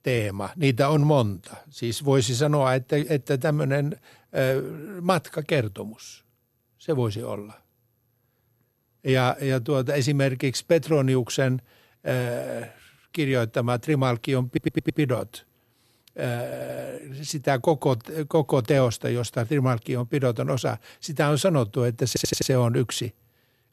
teema, niitä on monta. Siis voisi sanoa, että, että tämmöinen matkakertomus. Se voisi olla ja, ja tuota, esimerkiksi Petroniuksen äh, kirjoittama Trimalkion pidot, äh, sitä koko, koko teosta, josta Trimalkion pidot on osa, sitä on sanottu, että se on yksi